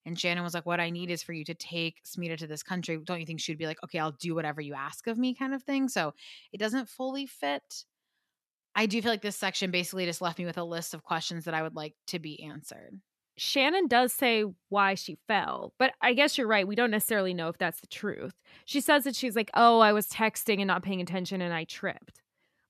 and shannon was like what i need is for you to take smita to this country don't you think she would be like okay i'll do whatever you ask of me kind of thing so it doesn't fully fit i do feel like this section basically just left me with a list of questions that i would like to be answered shannon does say why she fell but i guess you're right we don't necessarily know if that's the truth she says that she's like oh i was texting and not paying attention and i tripped